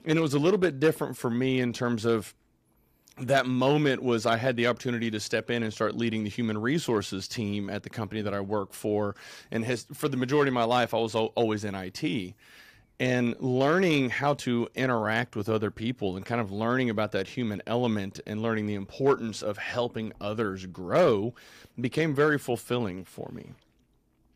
and it was a little bit different for me in terms of that moment was i had the opportunity to step in and start leading the human resources team at the company that i work for and has, for the majority of my life i was all, always in it and learning how to interact with other people and kind of learning about that human element and learning the importance of helping others grow became very fulfilling for me